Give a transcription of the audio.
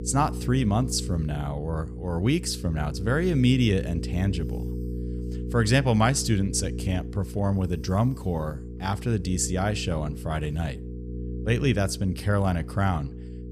It's not three months from now or, or weeks from now. It's very immediate and tangible. For example, my students at camp perform with a drum corps after the DCI show on Friday night. Lately, that's been Carolina Crown.